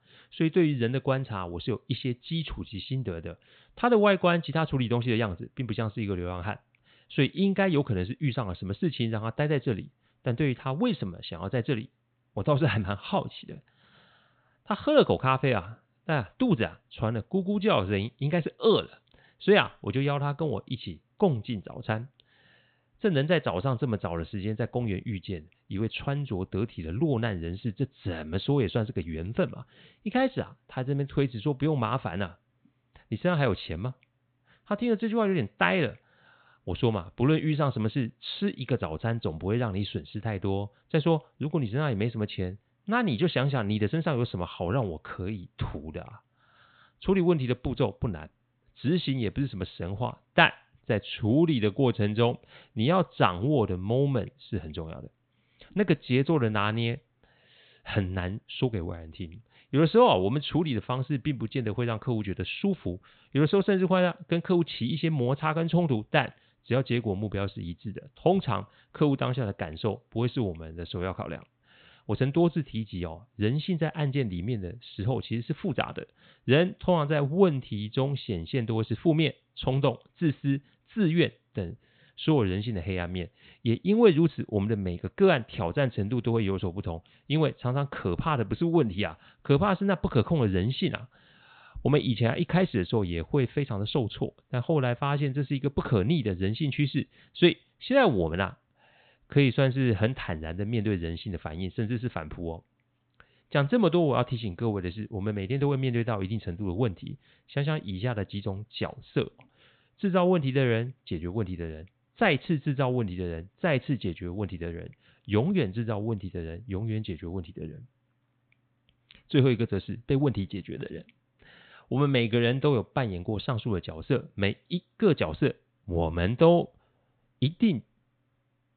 ，所以对于人的观察，我是有一些基础及心得的。他的外观及他处理东西的样子，并不像是一个流浪汉，所以应该有可能是遇上了什么事情让他待在这里。但对于他为什么想要在这里，我倒是还蛮好奇的。他喝了口咖啡啊。啊，肚子啊，传了咕咕叫的声音，应该是饿了。所以啊，我就邀他跟我一起共进早餐。这能在早上这么早的时间，在公园遇见一位穿着得体的落难人士，这怎么说也算是个缘分嘛。一开始啊，他这边推辞说不用麻烦了、啊。你身上还有钱吗？他听了这句话有点呆了。我说嘛，不论遇上什么事，吃一个早餐总不会让你损失太多。再说，如果你身上也没什么钱。那你就想想你的身上有什么好让我可以涂的啊？处理问题的步骤不难，执行也不是什么神话，但在处理的过程中，你要掌握的 moment 是很重要的，那个节奏的拿捏很难说给外人听。有的时候啊，我们处理的方式并不见得会让客户觉得舒服，有的时候甚至会让跟客户起一些摩擦跟冲突。但只要结果目标是一致的，通常客户当下的感受不会是我们的首要考量。我曾多次提及哦，人性在案件里面的时候其实是复杂的。人通常在问题中显现都会是负面、冲动、自私、自愿等所有人性的黑暗面。也因为如此，我们的每个个案挑战程度都会有所不同。因为常常可怕的不是问题啊，可怕的是那不可控的人性啊。我们以前、啊、一开始的时候也会非常的受挫，但后来发现这是一个不可逆的人性趋势。所以现在我们啊。可以算是很坦然的面对人性的反应，甚至是反扑哦。讲这么多，我要提醒各位的是，我们每天都会面对到一定程度的问题。想想以下的几种角色：制造问题的人、解决问题的人、再次制造问题的人、再次解决问题的人、永远制造问题的人、永远解决问题的人。最后一个则是被问题解决的人。我们每个人都有扮演过上述的角色，每一个角色，我们都一定。